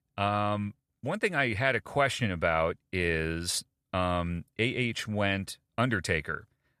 um, one thing i had a question about is um, ah went undertaker